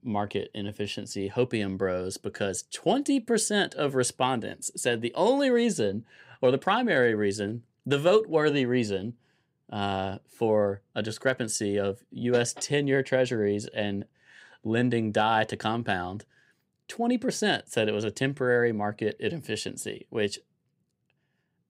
market inefficiency, hopium bros, because 20% of respondents said the only reason, or the primary reason, the vote-worthy reason uh, for a discrepancy of u.s. ten-year treasuries and lending dye to compound, 20% said it was a temporary market inefficiency, which,